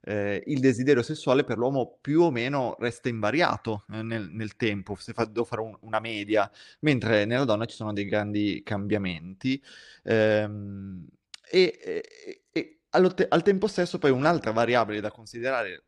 eh, il desiderio sessuale per l'uomo più o meno resta invariato eh, nel, nel tempo se fa, devo fare un, una media mentre nella donna ci sono dei grandi cambiamenti ehm, e, e, e te- al tempo stesso poi un'altra variabile da considerare